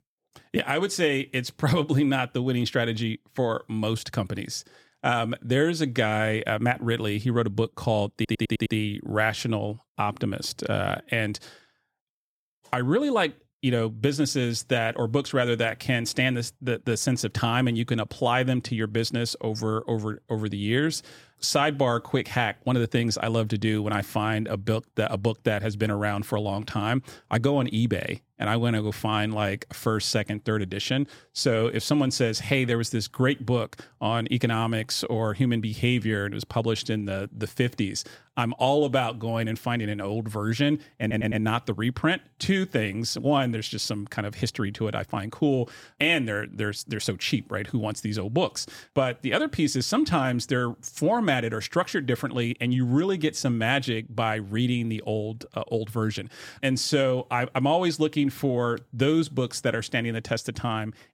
Yeah, I would say it's probably not the winning strategy for most companies. Um, there's a guy uh, matt ridley he wrote a book called the rational optimist uh, and i really like you know businesses that or books rather that can stand this the, the sense of time and you can apply them to your business over over over the years sidebar quick hack. One of the things I love to do when I find a book that a book that has been around for a long time, I go on eBay and I want to go find like first, second, third edition. So if someone says, Hey, there was this great book on economics or human behavior and it was published in the fifties, I'm all about going and finding an old version and not the reprint two things. One, there's just some kind of history to it. I find cool. And they're, they they're so cheap, right? Who wants these old books? But the other piece is sometimes they're formatted or structured differently and you really get some magic by reading the old uh, old version and so I, i'm always looking for those books that are standing the test of time